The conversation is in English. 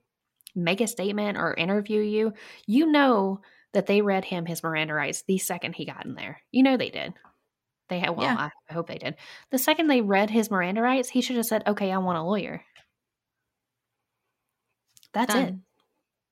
make a statement or interview you, you know that they read him his Miranda rights the second he got in there. You know they did. They had, well, yeah. I hope they did. The second they read his Miranda rights, he should have said, okay, I want a lawyer. That's then, it.